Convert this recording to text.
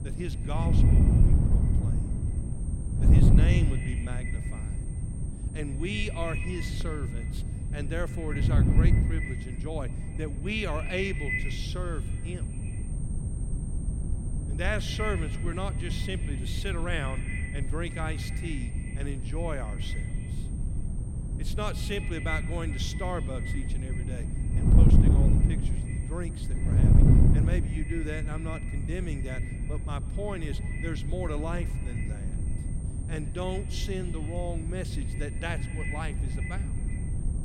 That his gospel would be proclaimed. That his name would be magnified. And we are his servants. And therefore, it is our great privilege and joy that we are able to serve him. And as servants, we're not just simply to sit around and drink iced tea and enjoy ourselves. It's not simply about going to Starbucks each and every day and posting all the pictures of the drinks that we're having. And maybe you do that, and I'm not condemning that. But my point is, there's more to life than that. And don't send the wrong message that that's what life is about.